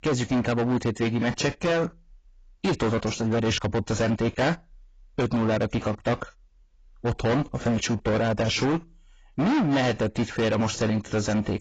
Kezdjük inkább a múlt hétvégi meccsekkel. Irtózatos nagy verés kapott az MTK, 5-0-ra kikaptak otthon, a felcsúttól ráadásul. Mi mehetett itt félre most szerinted az